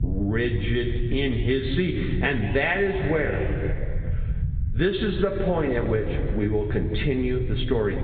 rigid in his seat. And that is where. This is the point at which we will continue the story